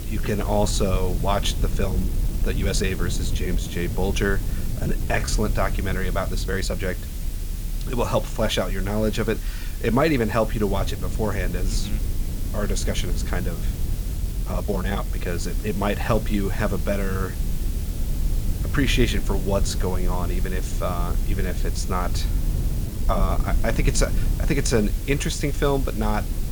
you can also watch the film "The USA versus James J. Bulger," an excellent documentary about this very subject. It will help flesh out your knowledge of it. It might even help you to watch it beforehand, as mm-hmm. our discussion has kind of uh, borne out because it it might help you have a better appreciation for what's going on even if uh even if it's not uh I, I think it's a i think it's an interesting film but not